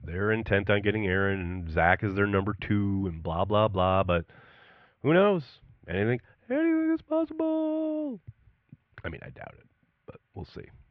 they're intent on getting Aaron, and Zach is their number two, and blah, blah, blah. But who knows? Anything, anything is possible. I mean, I doubt it, but we'll